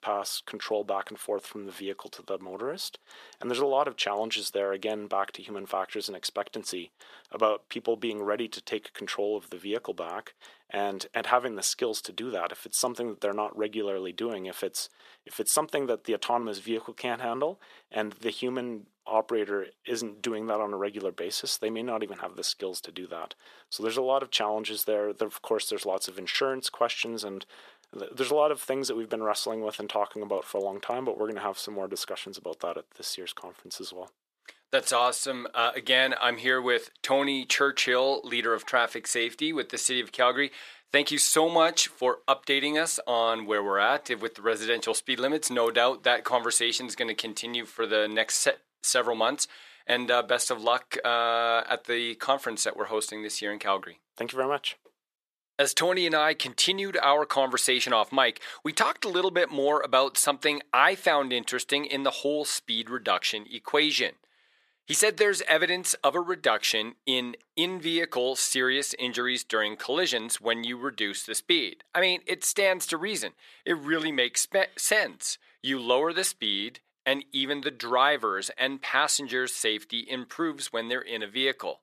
pass control back and forth from the vehicle to the motorist and there 's a lot of challenges there again back to human factors and expectancy about people being ready to take control of the vehicle back and and having the skills to do that if it 's something that they 're not regularly doing if it's if it 's something that the autonomous vehicle can 't handle and the human Operator isn't doing that on a regular basis, they may not even have the skills to do that. So, there's a lot of challenges there. Of course, there's lots of insurance questions, and there's a lot of things that we've been wrestling with and talking about for a long time, but we're going to have some more discussions about that at this year's conference as well. That's awesome. Uh, again, I'm here with Tony Churchill, leader of traffic safety with the City of Calgary. Thank you so much for updating us on where we're at with the residential speed limits. No doubt that conversation is going to continue for the next set several months and uh, best of luck uh, at the conference that we're hosting this year in calgary thank you very much. as tony and i continued our conversation off mic we talked a little bit more about something i found interesting in the whole speed reduction equation he said there's evidence of a reduction in in-vehicle serious injuries during collisions when you reduce the speed i mean it stands to reason it really makes sense you lower the speed. And even the driver's and passenger's safety improves when they're in a vehicle.